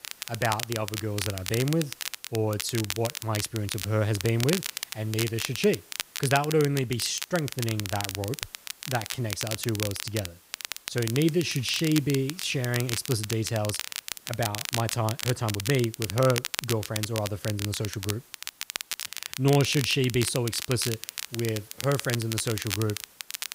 about the other girls that I've been with or to what my experience of her has been with and neither should she because that would only be strengthening that rope that connects our two worlds together so neither should she be sharing explicit details about my time her time with me with her girlfriends or other friends in the social group nor should she be so explicit with her friends in the social group